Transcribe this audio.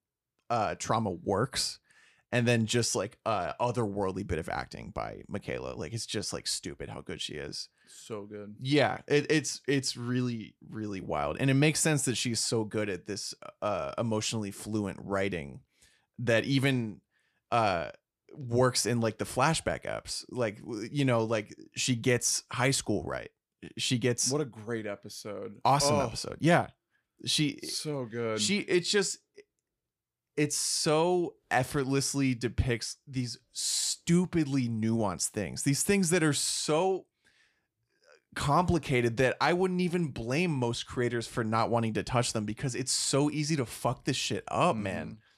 Uh, trauma works and then just like uh otherworldly bit of acting by Michaela. Like, it's just like stupid how good she is. So good. Yeah. It, it's, it's really, really wild. And it makes sense that she's so good at this uh emotionally fluent writing that even uh works in like the flashback apps. Like, you know, like she gets high school right. She gets. What a great episode. Awesome oh. episode. Yeah. She. So good. She, it's just it's so effortlessly depicts these stupidly nuanced things these things that are so complicated that i wouldn't even blame most creators for not wanting to touch them because it's so easy to fuck this shit up mm-hmm. man